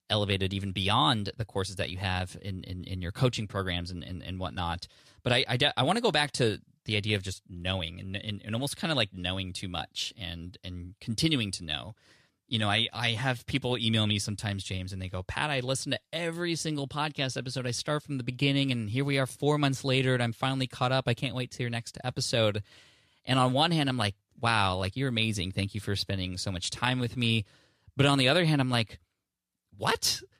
elevated even beyond the courses that you have in, in, in your coaching programs and and, and whatnot. But I, I, I want to go back to the idea of just knowing and, and, and almost kind of like knowing too much and, and continuing to know you know I, I have people email me sometimes james and they go pat i listen to every single podcast episode i start from the beginning and here we are four months later and i'm finally caught up i can't wait to your next episode and on one hand i'm like wow like you're amazing thank you for spending so much time with me but on the other hand i'm like what